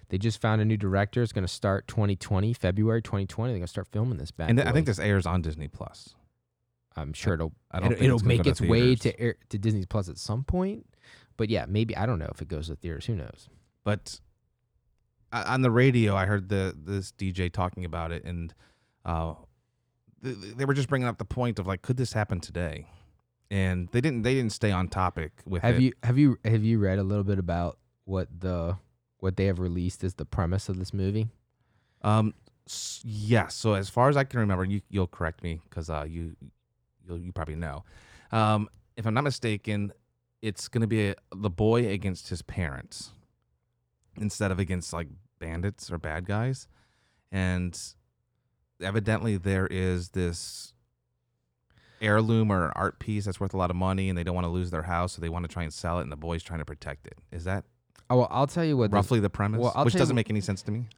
they just found a new director. It's going to start twenty twenty, February twenty twenty. They're going to start filming this. back. And away. I think this airs on Disney Plus. I'm sure I, it'll. I don't. It'll, think it'll it's make its theaters. way to to Disney Plus at some point. But yeah, maybe I don't know if it goes to theaters. Who knows? But on the radio, I heard the, this DJ talking about it, and uh, they were just bringing up the point of like, could this happen today? And they didn't. They didn't stay on topic with. Have it. you have you have you read a little bit about? what the what they have released is the premise of this movie um s- yes yeah. so as far as I can remember you, you'll correct me because uh you you'll, you probably know um if I'm not mistaken it's gonna be a, the boy against his parents instead of against like bandits or bad guys and evidently there is this heirloom or art piece that's worth a lot of money and they don't want to lose their house so they want to try and sell it and the boys trying to protect it is that Oh, well, i'll tell you what this, roughly the premise well, which doesn't you, make any sense to me